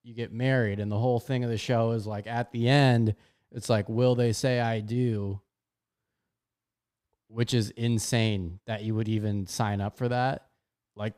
you get married. And the whole thing of the show is like, at the end, it's like, will they say I do? Which is insane that you would even sign up for that. Like,